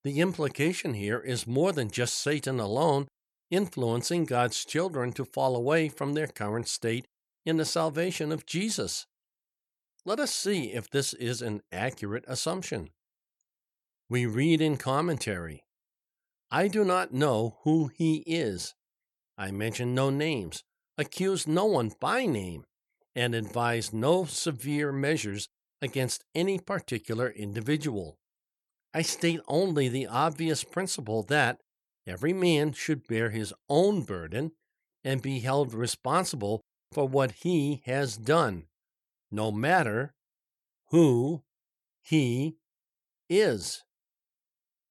The implication here is more than just Satan alone influencing God's children to fall away from their current state in the salvation of Jesus. Let us see if this is an accurate assumption. We read in commentary, I do not know who he is. I mention no names, accuse no one by name, and advise no severe measures against any particular individual. I state only the obvious principle that every man should bear his own burden and be held responsible for what he has done, no matter who he is.